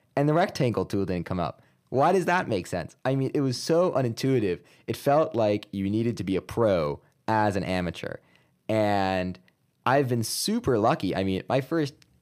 and the rectangle tool didn't come up why does that make sense i mean it was so unintuitive it felt like you needed to be a pro as an amateur and i've been super lucky i mean my first